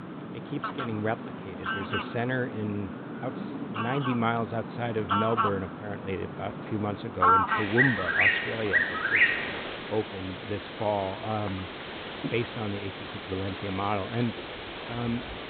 it keeps getting replicated. There's a center in, 90 miles outside of Melbourne, apparently, about a few months ago in Toowoomba, Australia, that just opened this fall um, based on the 826 Valencia model. And... Um,